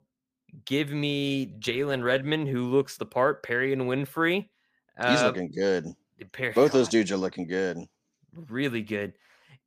Give me Jalen Redmond, who looks the part. Perry and Winfrey. He's uh, looking good. Perry, Both God. those dudes are looking good, really good.